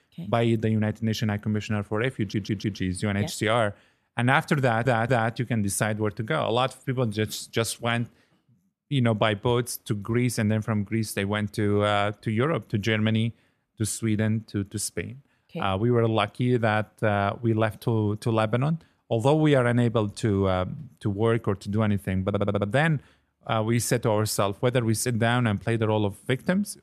okay. by the United Nations High Commissioner for Refugees, UNHCR, yeah. and after that you can decide where to go. A lot of people just just went, you know, by boats to Greece, and then from Greece they went to uh, to Europe, to Germany, to Sweden, to to Spain. Okay. Uh, we were lucky that uh, we left to to Lebanon, although we are unable to um, to work or to do anything. But then. Uh, we said to ourselves, whether we sit down and play the role of victims